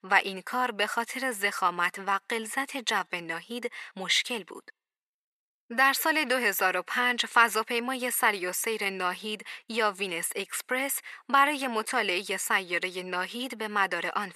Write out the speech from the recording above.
و این کار به خاطر زخامت و قلزت جو ناهید مشکل بود. در سال 2005 فضاپیمای سریع سیر ناهید یا وینس اکسپرس برای مطالعه سیاره ناهید به مدار آن